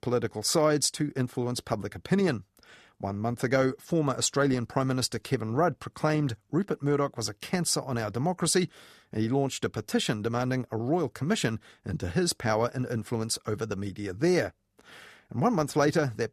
political sides to influence public opinion. One month ago, former Australian Prime Minister Kevin Rudd proclaimed Rupert Murdoch was a cancer on our democracy, and he launched a petition demanding a royal commission into his power and influence over the media there. And one month later, that